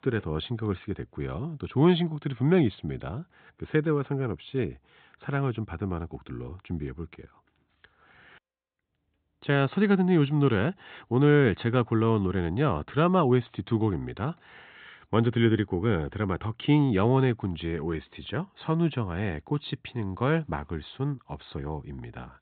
더 신곡을 쓰게 됐고요. 또 좋은 신곡들이 분명히 있습니다. 그 세대와 상관없이 사랑을 좀 받을 만한 곡들로 준비해 볼게요. 자, 서디가 듣는 요즘 노래 오늘 제가 골라온 노래는요 드라마 OST 두 곡입니다. 먼저 들려드릴 곡은 드라마 더킹 영원의 군주의 OST죠. 선우정아의 꽃이 피는 걸 막을 순 없어요입니다.